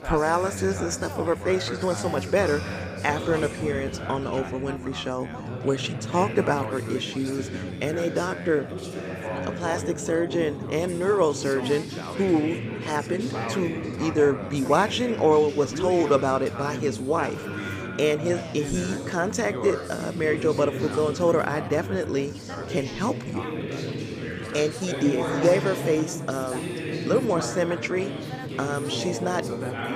paralysis and stuff of her face. She's doing so much better after an appearance on the Oprah Winfrey show where she talked about her issues and a doctor. A plastic surgeon and neurosurgeon who happened to either be watching or was told about it by his wife, and his he contacted uh, Mary Jo Butterfucco and told her, "I definitely can help you," and he did. He gave her face a little more symmetry. Um, she's not